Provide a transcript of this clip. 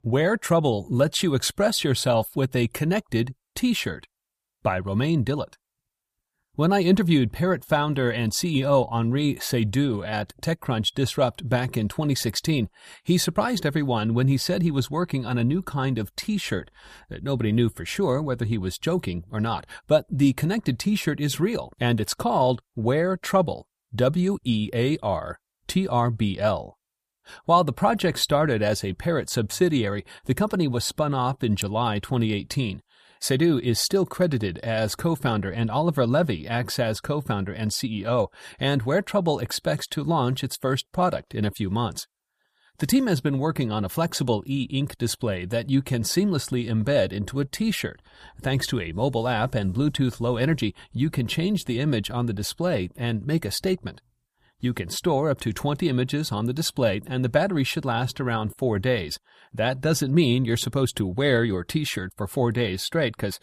Where trouble lets you express yourself with a connected t shirt by Romaine Dillett. When I interviewed Parrot founder and CEO Henri Seydoux at TechCrunch Disrupt back in 2016, he surprised everyone when he said he was working on a new kind of t-shirt. Nobody knew for sure whether he was joking or not, but the connected t-shirt is real, and it's called Wear Trouble. W-E-A-R-T-R-B-L. While the project started as a Parrot subsidiary, the company was spun off in July 2018. Sedu is still credited as co-founder and Oliver Levy acts as co-founder and CEO, and Where Trouble expects to launch its first product in a few months. The team has been working on a flexible E-ink display that you can seamlessly embed into a T-shirt. Thanks to a mobile app and Bluetooth low energy, you can change the image on the display and make a statement. You can store up to 20 images on the display and the battery should last around four days. That doesn't mean you're supposed to wear your t-shirt for four days straight because